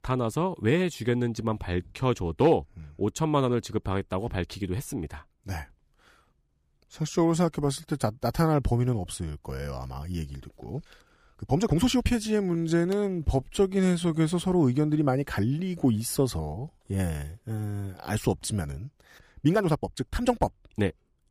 왜 죽였는지만 밝혀줘도 음. 5천만 원을 지급하겠다고 음. 밝히기도 했습니다. 네. 사실적으로 생각해봤을 때 나타날 범위는 없을 거예요 아마 이 얘기를 듣고 그 범죄 공소시효 폐지의 문제는 법적인 해석에서 서로 의견들이 많이 갈리고 있어서 예알수 음, 없지만은 민간조사법 즉 탐정법에